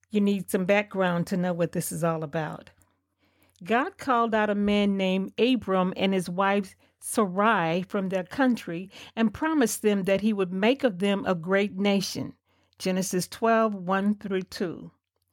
You need some background to know what this is all about. God called out a man named Abram and his wife Sarai from their country and promised them that he would make of them a great nation. Genesis twelve, one through two.